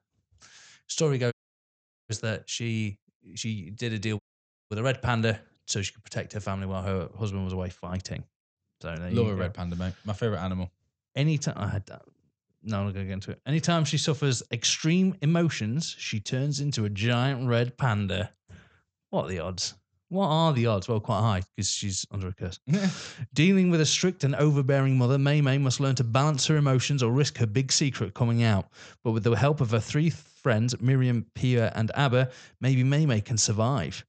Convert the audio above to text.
Story goes that she, she did a deal with a red panda so she could protect her family while her husband was away fighting. So there Love you Love a red panda, mate. My favourite animal. Any time... No, I'm not going to get into it. Anytime she suffers extreme emotions, she turns into a giant red panda... What are the odds? What are the odds? Well, quite high because she's under a curse. Dealing with a strict and overbearing mother, Maymay must learn to balance her emotions or risk her big secret coming out. But with the help of her three friends, Miriam, Pia, and Abba, maybe Maymay can survive.